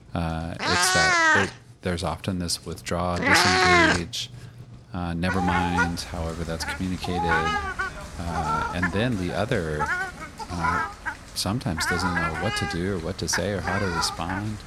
uh, it's that it there's often this withdraw, disengage, uh, never mind. However, that's communicated, uh, and then the other uh, sometimes doesn't know what to do or what to say or how to respond.